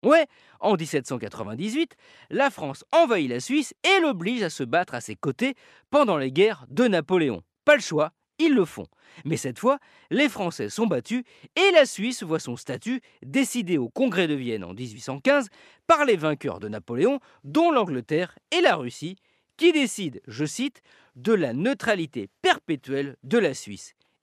la France envahit la Suisse et l'oblige à se battre à ses côtés pendant les guerres de Napoléon. Pas le choix ils le font. Mais cette fois, les Français sont battus et la Suisse voit son statut décidé au Congrès de Vienne en 1815 par les vainqueurs de Napoléon, dont l'Angleterre et la Russie, qui décident, je cite, de la neutralité perpétuelle de la Suisse